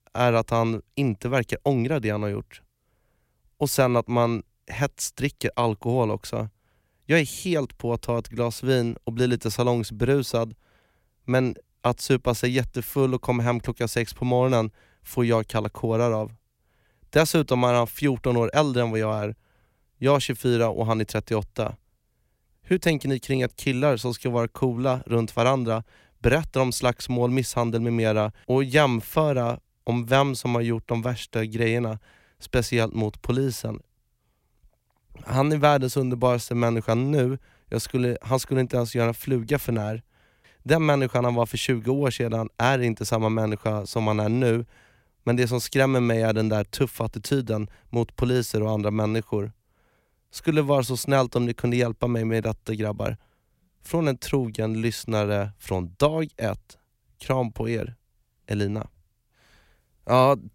är att han inte verkar ångra det han har gjort. Och sen att man hetsdricker alkohol också. Jag är helt på att ta ett glas vin och bli lite salongsbrusad. Men att supa sig jättefull och komma hem klockan sex på morgonen får jag kalla korar av. Dessutom är han 14 år äldre än vad jag är. Jag är 24 och han är 38. Hur tänker ni kring att killar som ska vara coola runt varandra berättar om slagsmål, misshandel med mera och jämföra om vem som har gjort de värsta grejerna speciellt mot polisen? Han är världens underbaraste människa nu. Jag skulle, han skulle inte ens göra en fluga för när. Den människan han var för 20 år sedan är inte samma människa som han är nu men det som skrämmer mig är den där tuffa attityden mot poliser och andra människor. Skulle vara så snällt om ni kunde hjälpa mig med detta grabbar. Från en trogen lyssnare från dag ett. Kram på er, Elina. Ja,